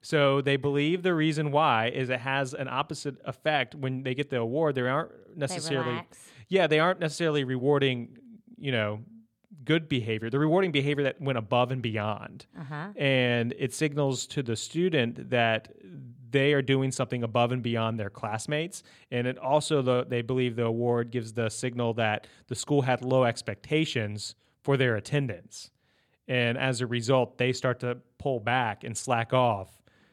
So they believe the reason why is it has an opposite effect when they get the award they aren't necessarily they relax. Yeah, they aren't necessarily rewarding, you know, good behavior. The rewarding behavior that went above and beyond. Uh-huh. And it signals to the student that they are doing something above and beyond their classmates and it also they believe the award gives the signal that the school had low expectations for their attendance. And, as a result, they start to pull back and slack off